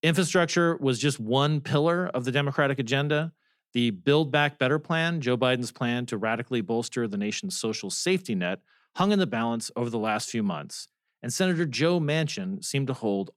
infrastructure was just one pillar of the democratic agenda the build back better plan, Joe Biden's plan to radically bolster the nation's social safety net, hung in the balance over the last few months, and Senator Joe Manchin seemed to hold